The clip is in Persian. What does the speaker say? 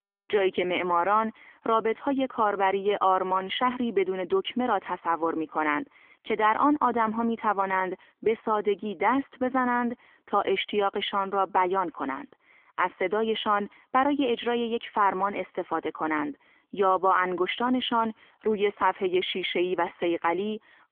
جایی که معماران رابط های کاربری آرمان شهری بدون دکمه را تصور می کنند که در آن آدم ها می توانند به سادگی دست بزنند تا اشتیاقشان را بیان کنند از صدایشان برای اجرای یک فرمان استفاده کنند یا با انگشتانشان روی صفحه شیشه‌ای و سیقلی